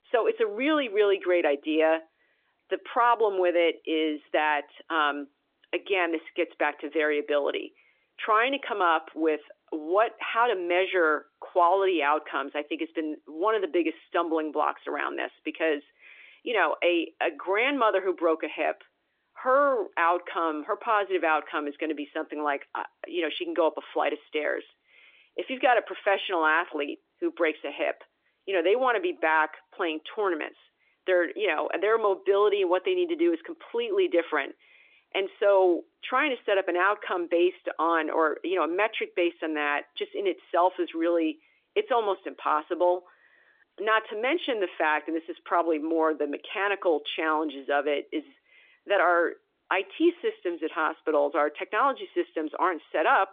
so it's a really really great idea the problem with it is that um, again this gets back to variability trying to come up with what, how to measure quality outcomes i think has been one of the biggest stumbling blocks around this because you know a, a grandmother who broke a hip her outcome her positive outcome is going to be something like uh, you know she can go up a flight of stairs if you've got a professional athlete who breaks a hip you know they want to be back playing tournaments their you know their mobility what they need to do is completely different and so trying to set up an outcome based on or you know a metric based on that just in itself is really it's almost impossible not to mention the fact and this is probably more the mechanical challenges of it is that our IT systems at hospitals our technology systems aren't set up